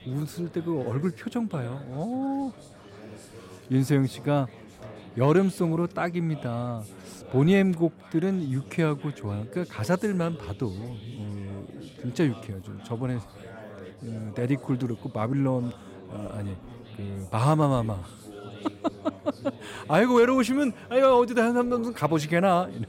웃을 때그 얼굴 표정 봐요. 윤세영 씨가 여름 송으로 딱입니다. 보니엠 곡들은 유쾌하고 좋아요. 그 그러니까 가사들만 봐도 어, 진짜 유쾌하죠. 저번에. 음, 데리 콜드럽고 마빌론 아, 아니, 그 마마마마. 아이고, 외로우시면 "아이구, 어디다?" 한번 한, 한, 가보시게나,